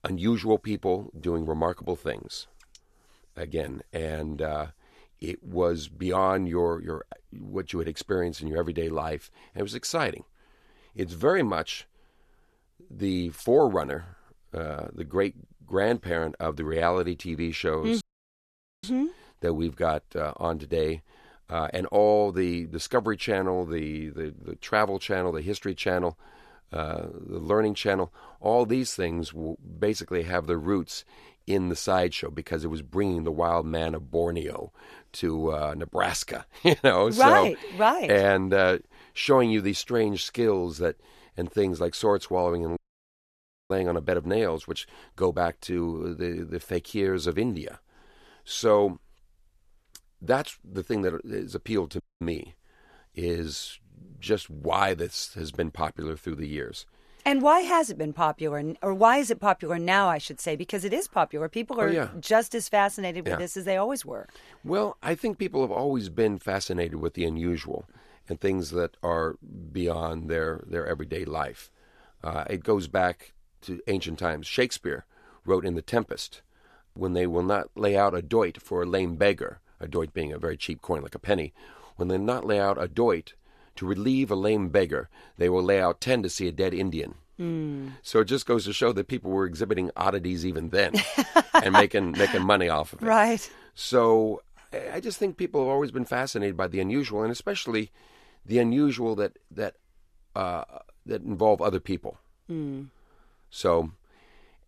unusual people doing remarkable things again and uh, it was beyond your your what you would experience in your everyday life and it was exciting it's very much the forerunner uh, the great grandparent of the reality tv shows mm-hmm. that we've got uh, on today uh, and all the Discovery Channel, the, the, the Travel Channel, the History Channel, uh, the Learning Channel—all these things will basically have their roots in the sideshow because it was bringing the wild man of Borneo to uh, Nebraska, you know. Right, so, right. And uh, showing you these strange skills that and things like sword swallowing and laying on a bed of nails, which go back to the, the fakirs of India. So. That's the thing that has appealed to me is just why this has been popular through the years. And why has it been popular, or why is it popular now, I should say? Because it is popular. People are oh, yeah. just as fascinated with yeah. this as they always were. Well, I think people have always been fascinated with the unusual and things that are beyond their, their everyday life. Uh, it goes back to ancient times. Shakespeare wrote in The Tempest when they will not lay out a doit for a lame beggar. A doit being a very cheap coin, like a penny. When they not lay out a doit to relieve a lame beggar, they will lay out ten to see a dead Indian. Mm. So it just goes to show that people were exhibiting oddities even then, and making making money off of it. Right. So I just think people have always been fascinated by the unusual, and especially the unusual that that uh, that involve other people. Mm. So.